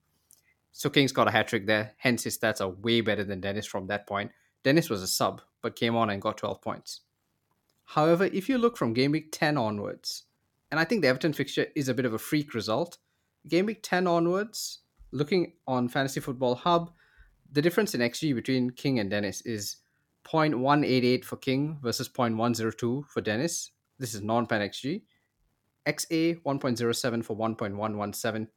5-2 so king's got a hat trick there hence his stats are way better than dennis from that point dennis was a sub but came on and got 12 points however if you look from game week 10 onwards And I think the Everton fixture is a bit of a freak result. Game week 10 onwards, looking on Fantasy Football Hub, the difference in XG between King and Dennis is 0.188 for King versus 0.102 for Dennis. This is non-Pan XG. XA 1.07 for